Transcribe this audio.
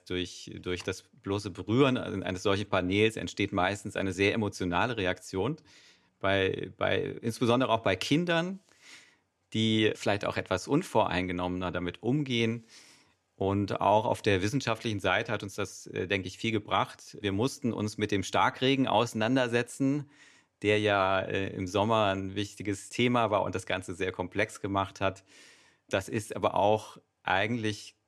durch, durch das bloße Berühren eines solchen Panels entsteht meistens eine sehr emotionale Reaktion. Bei, bei, insbesondere auch bei Kindern, die vielleicht auch etwas unvoreingenommener damit umgehen. Und auch auf der wissenschaftlichen Seite hat uns das, denke ich, viel gebracht. Wir mussten uns mit dem Starkregen auseinandersetzen, der ja im Sommer ein wichtiges Thema war und das Ganze sehr komplex gemacht hat. Das ist aber auch eigentlich